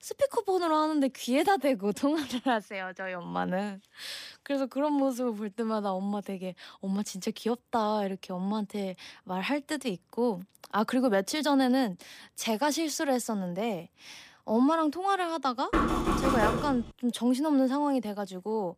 스피커폰으로 하는데 귀에다 대고 통화를 하세요, 저희 엄마는. 그래서 그런 모습을 볼 때마다 엄마 되게, 엄마 진짜 귀엽다. 이렇게 엄마한테 말할 때도 있고. 아, 그리고 며칠 전에는 제가 실수를 했었는데, 엄마랑 통화를 하다가, 제가 약간 좀 정신없는 상황이 돼가지고,